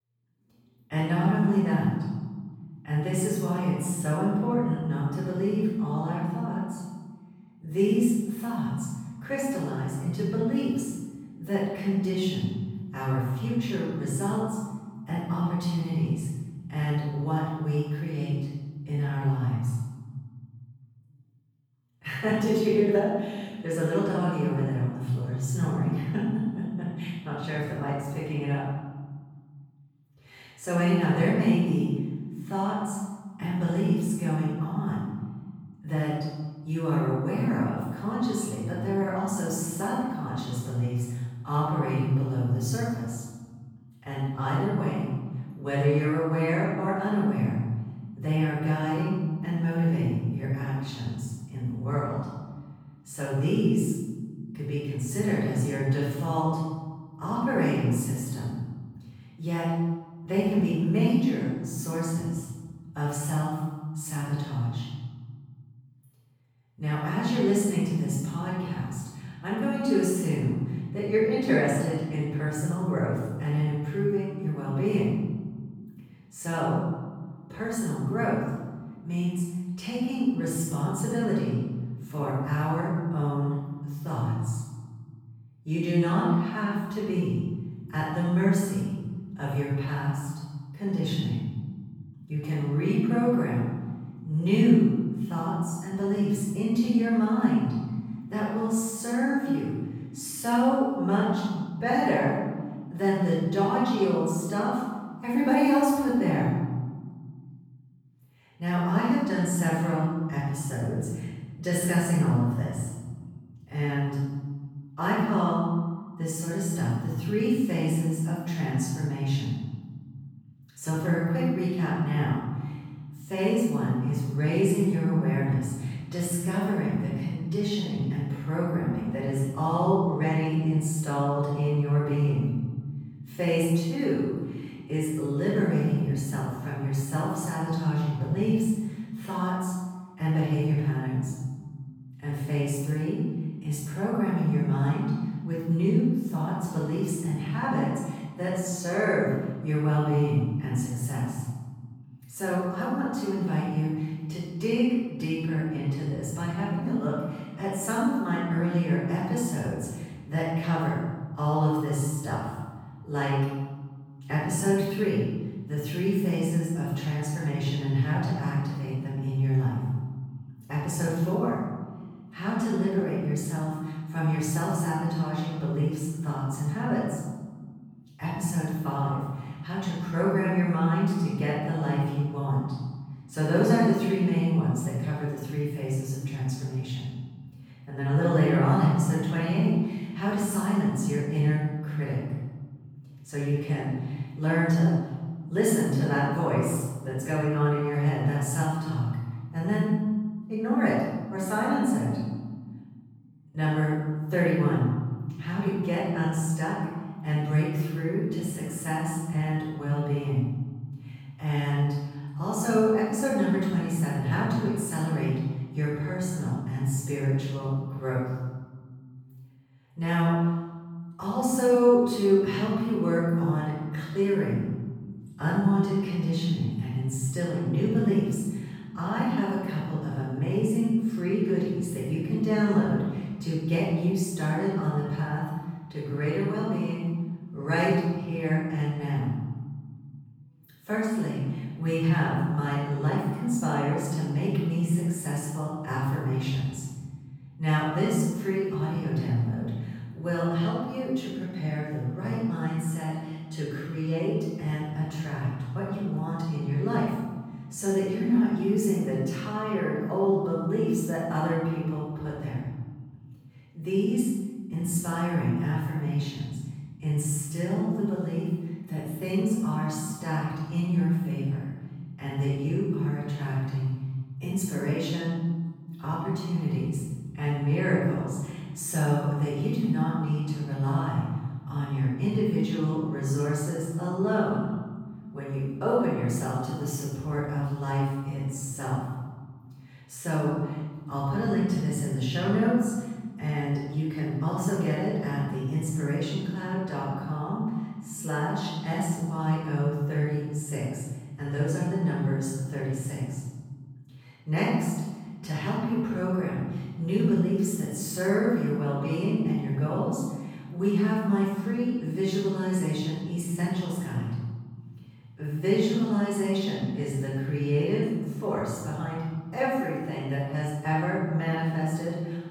And not only that, and this is why it's so important not to believe all our thoughts, these thoughts crystallize into beliefs. That condition our future results and opportunities and what we create in our lives. Did you hear that? There's a little doggy over there on the floor snoring. Not sure if the mic's picking it up. So, anyhow, there may be thoughts and beliefs going on that you are aware of consciously, but there are also subconscious beliefs. Operating below the surface. And either way, whether you're aware or unaware, they are guiding and motivating your actions in the world. So these could be considered as your default operating system. Yet they can be major sources of self sabotage. Now, as you're listening to this podcast, I'm going to assume that you're interested in personal growth and in improving your well being. So, personal growth means taking responsibility for our own thoughts. You do not have to be at the mercy of your past conditioning, you can reprogram. New thoughts and beliefs into your mind that will serve you so much better than the dodgy old stuff everybody else put there. Now, I have done several episodes discussing all of this, and I call this sort of stuff the three phases of transformation. So, for a quick recap now, Phase one is raising your awareness, discovering the conditioning and programming that is already installed in your being. Phase two is liberating yourself from your self sabotaging beliefs, thoughts, and behavior patterns. And phase three is programming your mind with new thoughts, beliefs, and habits that serve your well being and success. So, I want to invite you to dig deeper into this by having a look at some of my earlier episodes that cover all of this stuff, like Episode Three, the Three Phases of Transformation and How to Activate Them in Your Life, Episode Four, How to Liberate Yourself from Your Self Sabotaging Beliefs, Thoughts, and Habits. Episode five, how to program your mind to get the life you want. So, those are the three main ones that cover the three phases of transformation. And then a little later on, episode 28, how to silence your inner critic. So, you can learn to listen to that voice that's going on in your head, that self talk, and then ignore it or silence it. Number 31, how to get unstuck and breakthrough to success and well-being and also episode number 27 how to accelerate your personal and spiritual growth now also to help you work on clearing unwanted conditioning and instilling new beliefs i have a couple of amazing free goodies that you can download to get you started on the path to greater well being right here and now. Firstly, we have my life conspires to make me successful affirmations. Now, this free audio download will help you to prepare the right mindset to create and attract what you want in your life so that you're not using the tired old beliefs that other people put there. These Inspiring affirmations instill the belief that things are stacked in your favor and that you are attracting inspiration, opportunities, and miracles so that you do not need to rely on your individual resources alone when you open yourself to the support of life itself. So, I'll put a link to this in the show notes and you can also get it at theinspirationcloud.com slash syo36 and those are the numbers 36 next to help you program new beliefs that serve your well-being and your goals we have my free visualization essentials guide visualization is the creative force behind Everything that has ever manifested